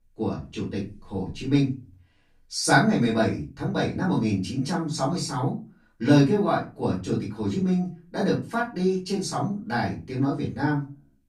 của chủ tịch Hồ Chí Minh. Sáng ngày 17 tháng 7 năm 1966, lời kêu gọi của chủ tịch Hồ Chí Minh đã được phát đi trên sóng đài tiếng nói Việt Nam